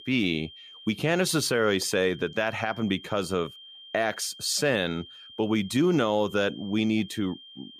be, we can't necessarily say that that happened because of X sin, but we do know that we need to